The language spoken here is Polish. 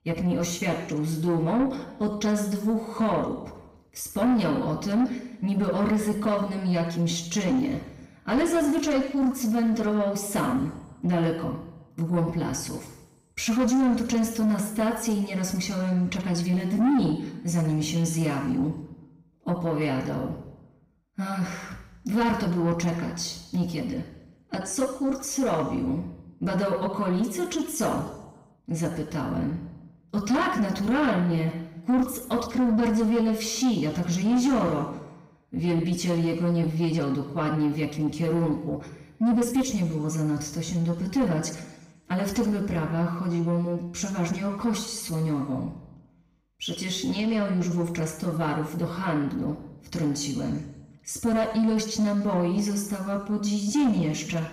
jak mi oświadczył z dumą, podczas dwóch chorób wspomniał o tym, niby o ryzykownym jakimś czynie, ale zazwyczaj kurc wędrował sam, daleko, w głąb lasów. Przychodziłem tu często na stację i nieraz musiałem czekać wiele dni, zanim się zjawił, opowiadał. Ach, warto było czekać niekiedy. A co kurc robił? Badał okolice, czy co? Zapytałem. O tak, naturalnie. Kurc odkrył bardzo wiele wsi, a także jezioro. Wielbiciel jego nie wiedział dokładnie w jakim kierunku. Niebezpiecznie było zanadto się dopytywać, ale w tych wyprawach chodziło mu przeważnie o kość słoniową. Przecież nie miał już wówczas towarów do handlu wtrąciłem. Spora ilość naboi została po dziś dzień jeszcze